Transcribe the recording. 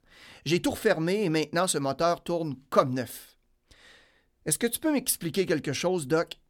J'ai tout refermé et maintenant ce moteur tourne comme neuf. Est-ce que tu peux m'expliquer quelque chose, Doc?